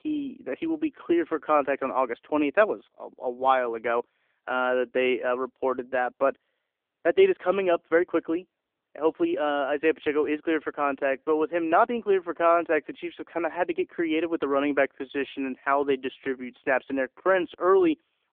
he that he will be cleared for contact on august 20th that was a, a while ago uh, that they uh, reported that. But that date is coming up very quickly. Hopefully, uh, Isaiah Pacheco is cleared for contact. But with him not being cleared for contact, the Chiefs have kind of had to get creative with the running back position and how they distribute snaps. And Eric Prince, early,